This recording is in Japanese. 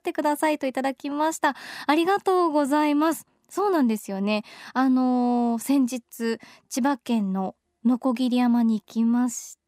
てくださいといただきました。ありがとうございます。そうなんですよねあののー、先日千葉県のノコギリ山に行きまし